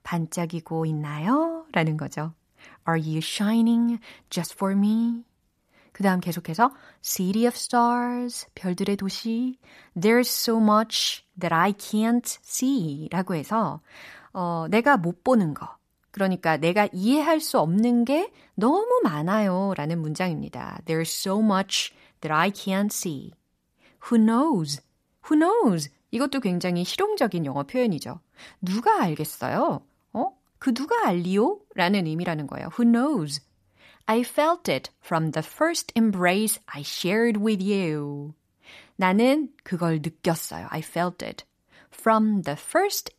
반짝이고 있나요? 라는 거죠. Are you shining just for me? 그 다음 계속해서 city of stars, 별들의 도시. There's so much that I can't see 라고 해서, 어, 내가 못 보는 거. 그러니까 내가 이해할 수 없는 게 너무 많아요. 라는 문장입니다. There's so much that I can't see. Who knows? Who knows? 이것도 굉장히 실용적인 영어 표현이죠. 누가 알겠어요? 어? 그 누가 알리요? 라는 의미라는 거예요. Who knows? I felt it from the first embrace I shared with you. 나는 그걸 느꼈어요. I felt it from the first